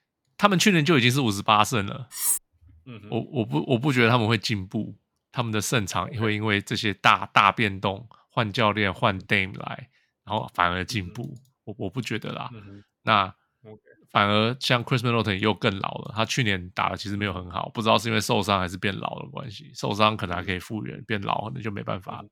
他们去年就已经是五十八胜了，嗯哼，我我不我不觉得他们会进步，他们的胜场也会因为这些大、okay. 大变动，换教练换 Dame 来，然后反而进步，嗯、我我不觉得啦。嗯、哼那、okay. 反而像 Chris m i d d o e t o n 又更老了，他去年打的其实没有很好，不知道是因为受伤还是变老的关系，受伤可能还可以复原，变老那就没办法